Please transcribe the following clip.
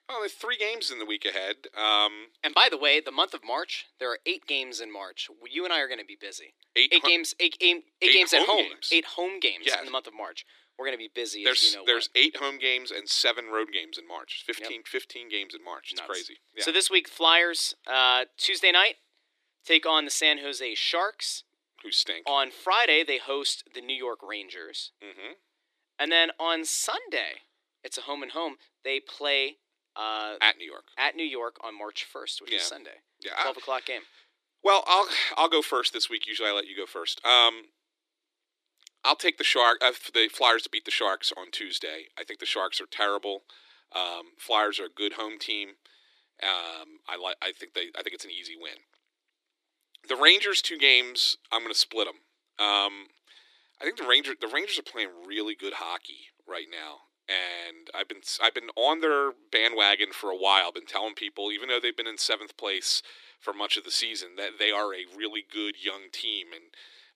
Oh, well, there's three games in the week ahead. Um, and by the way, the month of March, there are eight games in March. You and I are going to be busy. Eight, eight games, eight, eight, eight, eight games home at home, games. eight home games yes. in the month of March. We're going to be busy. There's as you know there's what. eight home games and seven road games in March. Fifteen, yep. 15 games in March. It's Nuts. crazy. Yeah. So this week, Flyers uh, Tuesday night take on the San Jose Sharks. Who stink. On Friday they host the New York Rangers. Mm-hmm. And then on Sunday it's a home and home. They play uh, at New York. At New York on March first, which yeah. is Sunday. Yeah, twelve o'clock game. Well, I'll I'll go first this week. Usually, I let you go first. Um, I'll take the shark, uh, the Flyers to beat the Sharks on Tuesday. I think the Sharks are terrible. Um, Flyers are a good home team. Um, I like. I think they. I think it's an easy win. The Rangers two games. I'm gonna split them. Um, I think the Ranger, the Rangers are playing really good hockey right now, and I've been I've been on their bandwagon for a while. I've Been telling people, even though they've been in seventh place for much of the season that they are a really good young team and,